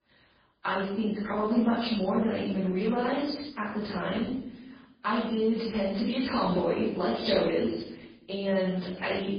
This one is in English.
I think probably much more than I even realized at the time. I did tend to be a tomboy, like Joe is, and I